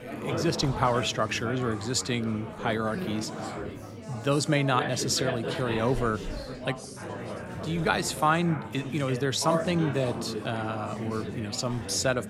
existing power structures or existing hierarchies. Those may not necessarily carry over. Like, do you guys find you know is there something that uh, or you know some set of